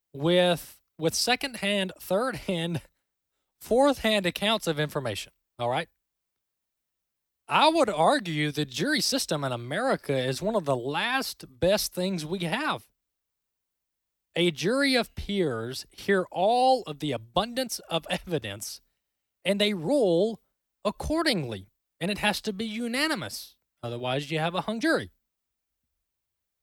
with with second hand third hand fourth hand accounts of information all right i would argue the jury system in america is one of the last best things we have a jury of peers hear all of the abundance of evidence and they rule accordingly and it has to be unanimous otherwise you have a hung jury.